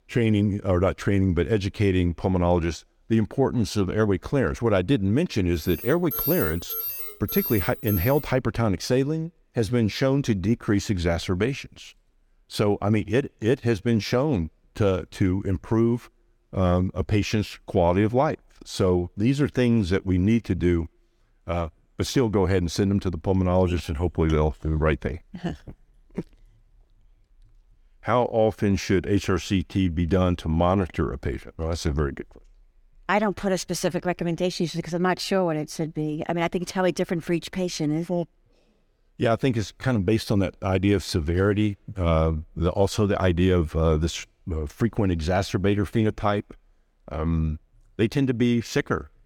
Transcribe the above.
training—or not training, but educating pulmonologists—the importance of airway clearance. What I didn't mention is that airway clearance, particularly high, inhaled hypertonic saline, has been shown to decrease exacerbations. So I mean, it it has been shown to to improve um, a patient's quality of life. So these are things that we need to do, uh, but still go ahead and send them to the pulmonologist, and hopefully they'll do the right thing. How often should HRCT be done to monitor a patient? Well, that's a very good question. I don't put a specific recommendation because I'm not sure what it should be. I mean, I think it's highly different for each patient. Well, yeah, I think it's kind of based on that idea of severity. Uh, the, also the idea of uh, this uh, frequent exacerbator phenotype. Um, they tend to be sicker,